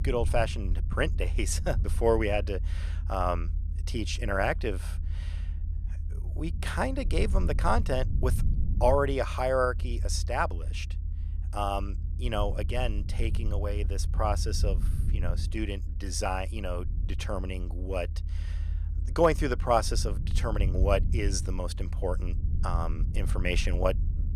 good old fashioned print days before we had to um, teach interactive, we kind of gave them the content with already a hierarchy established. Um, you know, again, taking away this process of you know student design, you know, determining what, going through the process of determining what is the most important. Um, information what